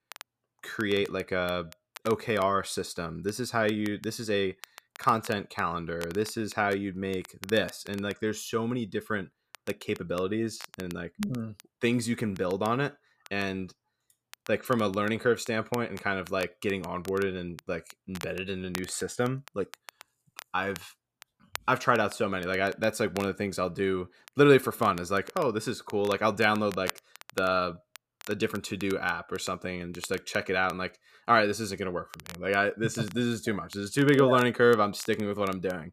create like a." OKR system. This is how you, this is a content calendar. This is how you'd make this. And like, there's so many different like capabilities and like mm-hmm. things you can build on it. And like, from a learning curve standpoint and kind of like getting onboarded and like embedded in a new system, like I've, I've tried out so many. Like, I, that's like one of the things I'll do literally for fun is like, oh, this is cool. Like, I'll download like the, a different to-do app or something and just like check it out and like, all right, this isn't going to work for me. Like I, this is, this is too much. This is too big of a yeah. learning curve. I'm sticking with what I'm doing,